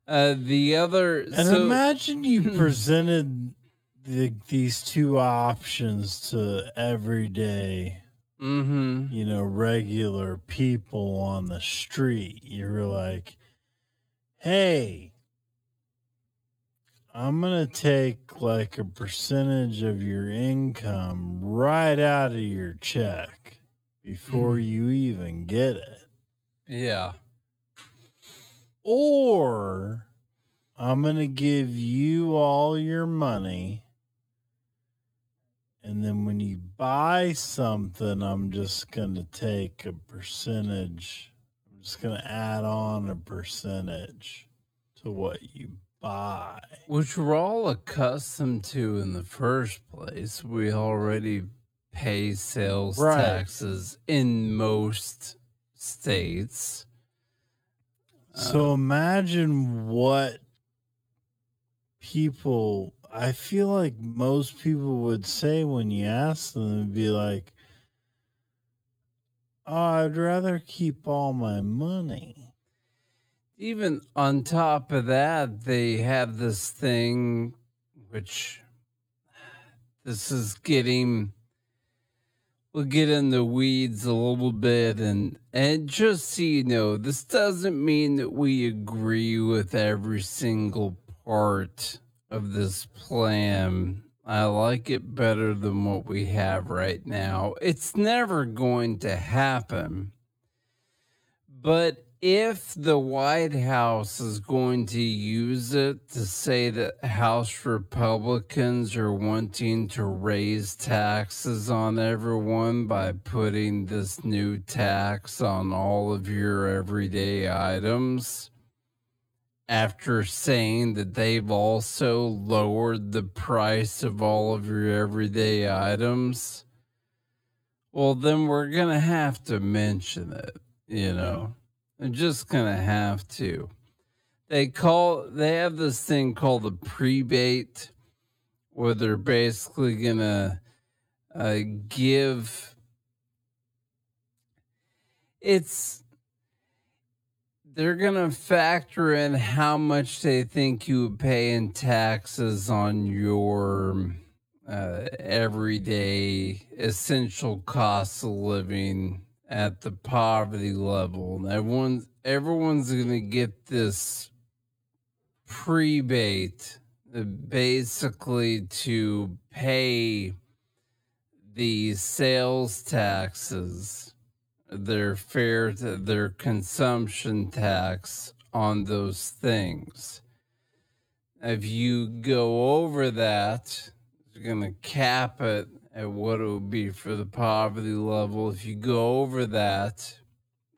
uh, the other and so, imagine you presented the, these two options to everyday Mm-hmm. you know regular people on the street you're like hey i'm going to take like a percentage of your income right out of your check before mm-hmm. you even get it yeah or i'm going to give you all your money and then when you buy something i'm just going to take a percentage i'm just going to add on a percentage to what you buy which we're all accustomed to in the first place we already pay sales right. taxes in most states so um, imagine what people i feel like most people would say when you ask them would be like Oh, I'd rather keep all my money. Even on top of that, they have this thing, which this is getting, we'll get in the weeds a little bit. And, and just so you know, this doesn't mean that we agree with every single part of this plan. I like it better than what we have right now. It's never going to happen. But if the White House is going to use it to say that House Republicans are wanting to raise taxes on everyone by putting this new tax on all of your everyday items, after saying that they've also lowered the price of all of your everyday items. Well, then we're going to have to mention it, you know, I'm just going to have to, they call they have this thing called a prebate where they're basically going to uh, give it's they're going to factor in how much they think you would pay in taxes on your uh, everyday essential cost of living at the poverty level. And everyone, everyone's going to get this prebate basically to pay the sales taxes, their fair to their consumption tax on those things. If you go over that, Going to cap it at what it would be for the poverty level. If you go over that,